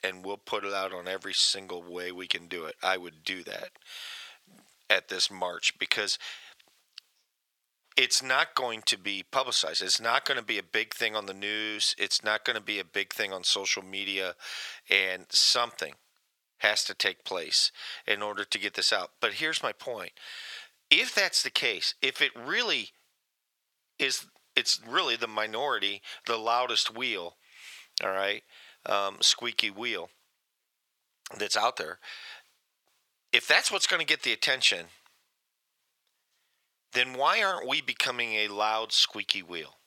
and we'll put it out on every single way we can do it. I would do that at this march because it's not going to be publicized. It's not going to be a big thing on the news. It's not going to be a big thing on social media. And something has to take place in order to get this out. But here's my point if that's the case, if it really is it's really the minority the loudest wheel all right um, squeaky wheel that's out there if that's what's going to get the attention then why aren't we becoming a loud squeaky wheel.